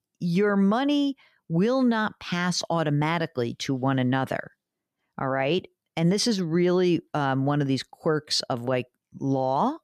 your money will not pass automatically to one another all right and this is really um, one of these quirks of like law